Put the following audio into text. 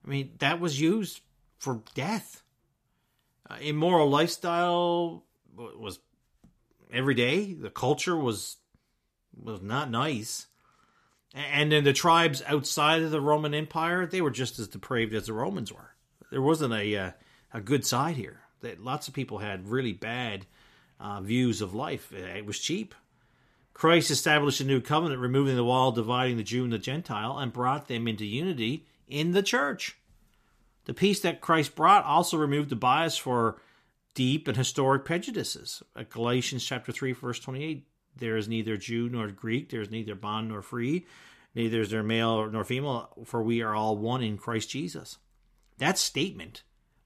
I mean, that was used for death. Uh, immoral lifestyle was, was every day, the culture was was not nice. And, and then the tribes outside of the Roman Empire, they were just as depraved as the Romans were. There wasn't a uh, a good side here that lots of people had really bad uh, views of life. It was cheap christ established a new covenant removing the wall dividing the jew and the gentile and brought them into unity in the church the peace that christ brought also removed the bias for deep and historic prejudices galatians chapter 3 verse 28 there is neither jew nor greek there is neither bond nor free neither is there male nor female for we are all one in christ jesus that statement